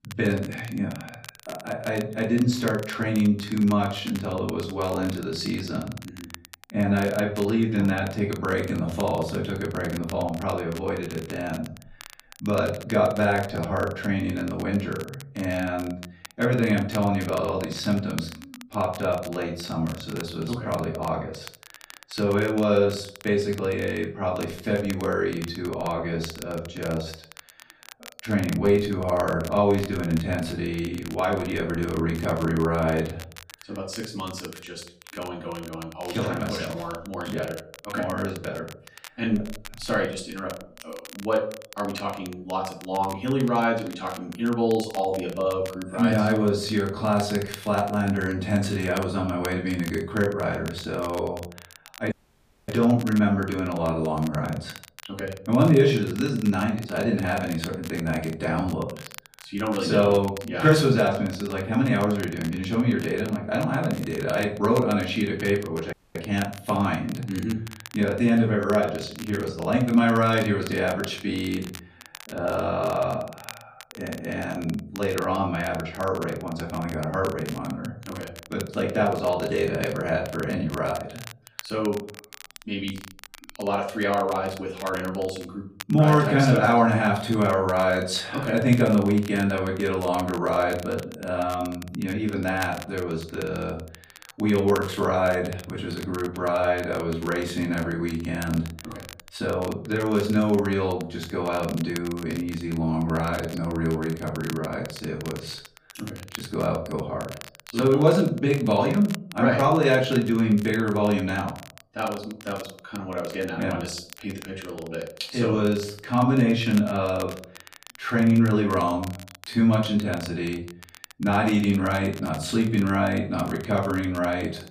been you know i, I, I didn't start training too much until it was well into the season mm-hmm. And I, I believed in that, take a break in the fall. So I took a break in the fall and probably avoided it then, but got back to hard training in the winter. And everything I'm telling you about, all these symptoms popped up late summer. So this was okay. probably August. So it was basically a probably February to August of just training way too hard, always doing intensity. Why would you ever do a recovery ride? So, about six months of just going, going, going, always trying to myself. push more. More is yeah. better. Okay. More is better. And uh, sorry, just to interrupt, what, are we talking lots of long, hilly rides? Are we talking intervals, all of the above, group rides? I, mean, I was your classic Flatlander intensity. I was on my way to being a good crit rider. So, I don't remember doing a lot of long rides. Okay. And one of the issues is this is the 90s. I didn't have any sort of thing that I could download. So you don't really so know. So Chris yeah. was asking me, this is like, how many hours are you doing? Can you show me your data? I'm like, I don't have any data. I wrote on a sheet of paper, which I can't find, mm-hmm. you know, at the end of every ride, just here was the length of my ride. Here was the average speed. Uh, and later on my average heart rate. Once I finally got a heart rate monitor. Okay. But like that was all the data I ever had for any ride. So maybe a lot of three hour rides with hard intervals and group more kind of stuff. hour and a half two hour rides okay. i think on the weekend i would get a longer ride but um, you know even that there was the wheelworks ride which was a group ride i was racing every weekend okay so there was no real just go out and do an easy long ride no real recovery rides it was okay just go out go hard so, so it wasn't big volume i'm right. probably actually doing bigger volume now that was that was kind of what I was getting at I yeah. wanted to paint the picture a little bit so it was combination of training really wrong too much intensity not eating right not sleeping right not recovering right